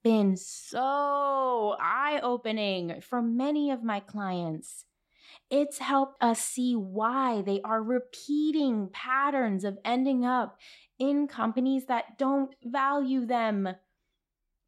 been so eye-opening for many of my clients. It's helped us see why they are repeating patterns of ending up in companies that don't value them